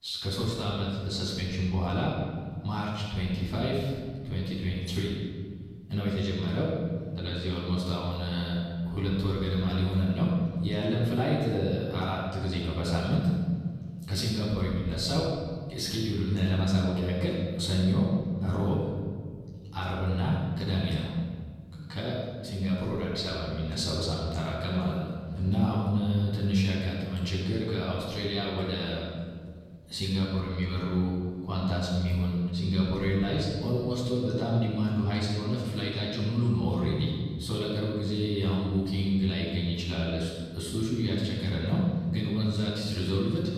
ከሶስት ዓመት ሰስፔንሽን በኋላ ማርች 25 2023 ነው የተጀመረው ስለዚህ ኦልሞስት አሁን ሁለት ወር ገደማ ሊሆነን ነው ያለም ፍላይት አራት ጊዜ ነው በሳምንት ከሲንጋፖር የሚነሳው ስኬጁሉን ለማሳወቅ ያክል ሰኞ ሮብ አርብና ቅዳሜ ነው ከሲንጋፖር ወደ አዲስ አበባ የሚነሳው በሳምንት አራቀም ማለት ነው እና አሁን ትንሽ ያጋጠመን ችግር ከአውስትሬሊያ ወደ ሲንጋፖር የሚበሩ ኳንታስ የሚሆን ሲንጋፖር ኤርላይንስ ኦልሞስት በጣም ዲማንዱ ሀይ ስለሆነ ፍላይታቸው ሙሉ ነው ኦሬዲ ሶ ለቅርብ ጊዜ ያሁን ቡኪንግ ላይ ይገኝ ይችላል እሱ ሹ እያስቸገረን ነው ግን ወንዛት ስ ሪዞልቭድ